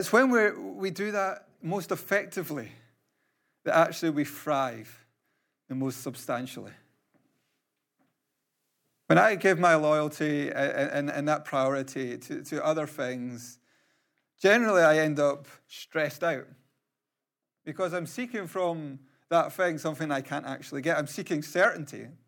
when we do that most effectively that actually we thrive the most substantially. When I give my loyalty and, and, and that priority to, to other things, generally I end up stressed out, because I'm seeking from that thing something I can't actually get. I'm seeking certainty.